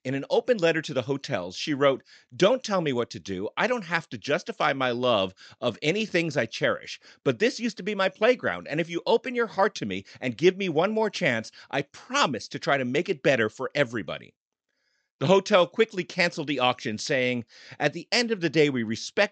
In an open letter to the hotels, she wrote Don't tell me what to do. I don't have to justify my love of any things I cherish. But this used to be my playground. And if you open your heart to me and give me one more chance, I promise to try to make it better for everybody. The hotel quickly canceled the auction, saying, At the end of the day, we